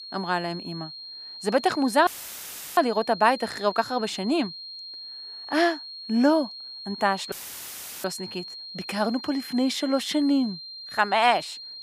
אמרה להם אימא. זה בטח מוזר לראות הבית אחרי כל כך הרבה שנים. אה, לא! ענתה השלוסניקית, ביקרנו פה לפני שלוש שנים. חמש!